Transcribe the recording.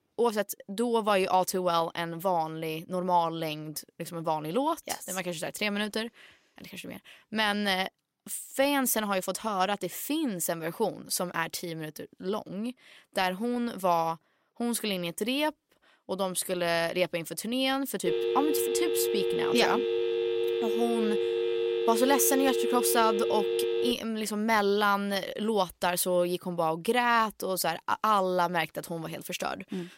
uh, oavsett, då var ju All Too Well en vanlig normal längd, liksom en vanlig normal längd, låt. Yes. Den var kanske där tre minuter. Eller kanske mer. Men uh, fansen har ju fått höra att det finns en version som är tio minuter lång. Där hon var... Hon skulle in i ett rep och de skulle repa inför turnén för typ, ja men för typ Speak Now. Så yeah. jag. Och hon var så ledsen och hjärtekrossad och i, liksom mellan låtar så gick hon bara och grät. och så här, Alla märkte att hon var helt förstörd. Mm.